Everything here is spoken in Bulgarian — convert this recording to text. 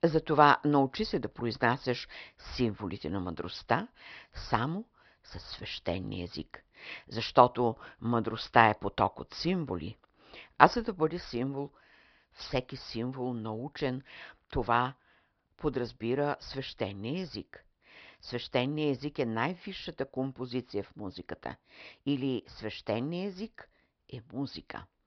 Затова научи се да произнасяш символите на мъдростта само със свещения език, защото мъдростта е поток от символи, а за да бъде символ, всеки символ научен това подразбира свещения език. Свещения език е най-висшата композиция в музиката. Или свещения език е музика.